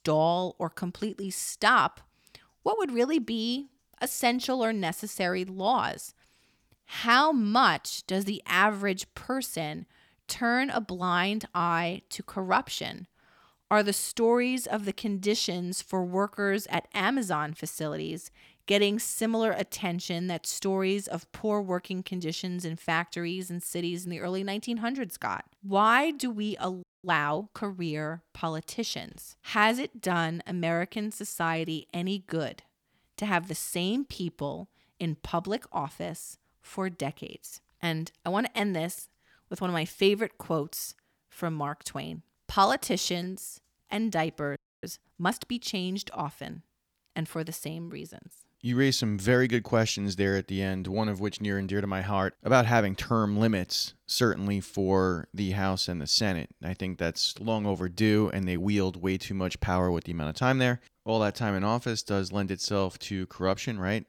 or completely stop what would really be essential or necessary laws how much does the average person turn a blind eye to corruption are the stories of the conditions for workers at Amazon facilities Getting similar attention that stories of poor working conditions in factories and cities in the early 1900s got. Why do we allow career politicians? Has it done American society any good to have the same people in public office for decades? And I want to end this with one of my favorite quotes from Mark Twain Politicians and diapers must be changed often and for the same reasons you raised some very good questions there at the end one of which near and dear to my heart about having term limits certainly for the house and the senate i think that's long overdue and they wield way too much power with the amount of time there all that time in office does lend itself to corruption right